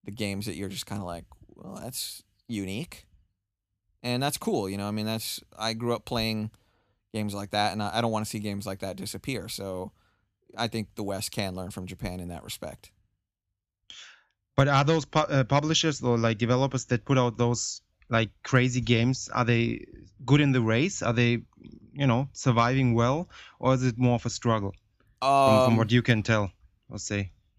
the games that you're just kind of like, well, that's unique, and that's cool. You know, I mean, that's I grew up playing games like that, and I, I don't want to see games like that disappear. So, I think the West can learn from Japan in that respect. But are those pu- uh, publishers or like developers that put out those like crazy games? Are they good in the race? Are they you know surviving well, or is it more of a struggle? From, from what you can tell, let's see.